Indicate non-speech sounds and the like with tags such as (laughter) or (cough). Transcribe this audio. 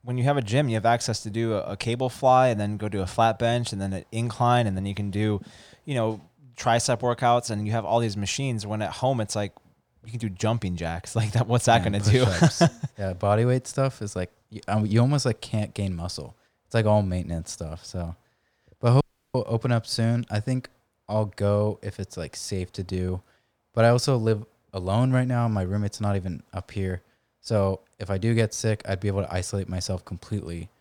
when you have a gym, you have access to do a, a cable fly and then go to a flat bench and then an incline. And then you can do, you know, tricep workouts and you have all these machines. When at home, it's like you can do jumping jacks like that. What's that yeah, going to do? (laughs) yeah. Body weight stuff is like you, um, you almost like can't gain muscle. It's like all maintenance stuff. So but hopefully will open up soon. I think I'll go if it's like safe to do. But I also live alone right now. My roommate's not even up here. So if I do get sick, I'd be able to isolate myself completely.